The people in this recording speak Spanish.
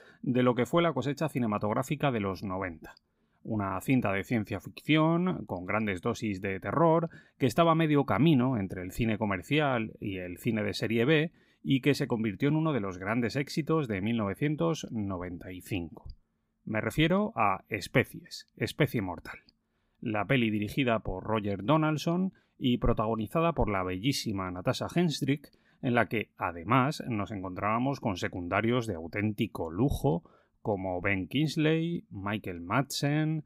de lo que fue la cosecha cinematográfica de los 90, una cinta de ciencia ficción con grandes dosis de terror que estaba a medio camino entre el cine comercial y el cine de serie B y que se convirtió en uno de los grandes éxitos de 1995. Me refiero a Especies, Especie mortal. La peli dirigida por Roger Donaldson y protagonizada por la bellísima Natasha Henstrick, en la que además nos encontrábamos con secundarios de auténtico lujo como Ben Kingsley, Michael Madsen,